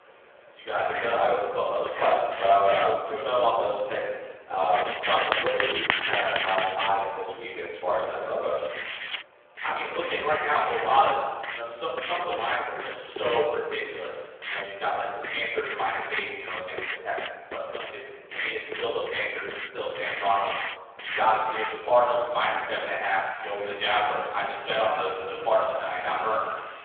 you got I, the dub i was close i was sweating but i was, I was 2-0 on those picks uh, jonathan what are you kind of eyeing this week as far as nfl goes i mean looking right now at bovada just you know so, some of the lines are just so ridiculous you know you've got like the panthers minus eight you know against the texans but like it's to me it's still the panthers it's still sam darnold You've got you know the Cardinals minus seven and a half you know, over the Jaguars. I just bet on the, the Cardinals and I got burned.